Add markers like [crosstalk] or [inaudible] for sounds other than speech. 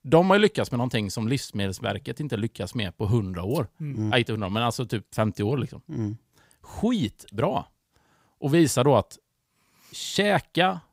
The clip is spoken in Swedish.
De har ju lyckats med någonting som Livsmedelsverket inte lyckats med på hundra år. Mm. Nej, inte 100, men Alltså typ 50 år. liksom. Mm. bra Och visar då att käka, [hör]